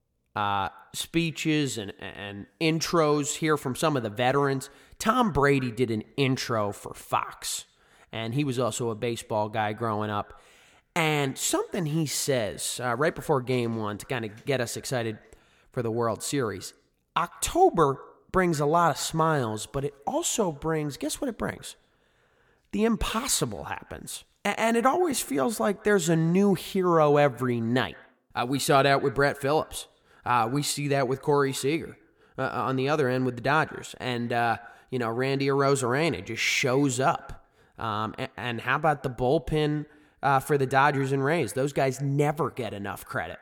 uh, speeches and and intros here from some of the veterans. Tom Brady did an intro for Fox, and he was also a baseball guy growing up. And something he says uh, right before game one to kind of get us excited for the World Series, October. Brings a lot of smiles, but it also brings. Guess what it brings? The impossible happens, and it always feels like there's a new hero every night. Uh, we saw it out with Brett Phillips. Uh, we see that with Corey Seager uh, on the other end with the Dodgers, and uh, you know Randy Arozarena just shows up. Um, and how about the bullpen uh, for the Dodgers and Rays? Those guys never get enough credit.